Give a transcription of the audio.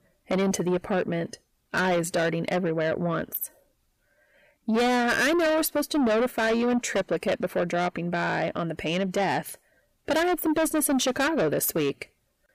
And into the apartment, eyes darting everywhere at once. Yeah, I know we're supposed to notify you in triplicate before dropping by on the pain of death, but I had some business in Chicago this week.